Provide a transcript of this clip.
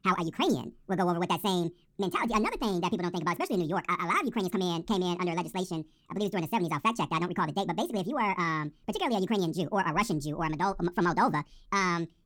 how a ukrainian we'll go over with that same mentality. Another thing that people don't think about, especially in New York, a, a lot of Ukrainians come in came in under legislation I believe it was during the 70s I'll fact check that I don't recall the date but basically if you are um, particularly a Ukrainian Jew or a Russian Jew or a Madol- from Moldova, um,